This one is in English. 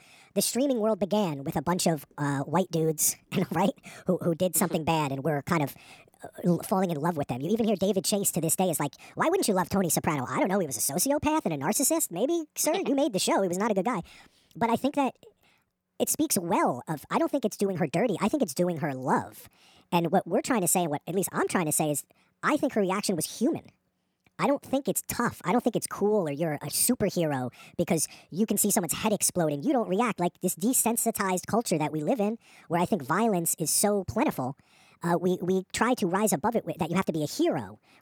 The streaming world began with a bunch of uh white dudes, and right, who who did something bad and were kind of. Falling in love with them. You even hear David Chase to this day is like, Why wouldn't you love Tony Soprano? I don't know. He was a sociopath and a narcissist. Maybe, sir, you made the show. He was not a good guy. But I think that it speaks well of, I don't think it's doing her dirty. I think it's doing her love. And what we're trying to say, and what at least I'm trying to say, is I think her reaction was human. I don't think it's tough. I don't think it's cool, or you're a superhero, because you can see someone's head explode and you don't react like this desensitized culture that we live in, where I think violence is so plentiful. Uh, we we try to rise above it with, that you have to be a hero,